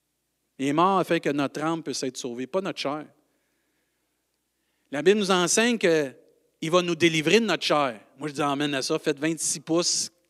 Il est mort afin que notre âme puisse être sauvée, pas notre chair. La Bible nous enseigne qu'il va nous délivrer de notre chair. Moi, je dis, amène à ça, faites 26 pouces,